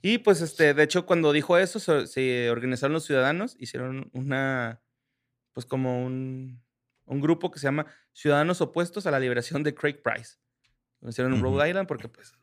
Y pues, este, de hecho, cuando dijo eso, se, se organizaron los ciudadanos, hicieron una, pues, como un. un grupo que se llama Ciudadanos Opuestos a la Liberación de Craig Price. Lo hicieron un uh-huh. Rhode Island porque pues,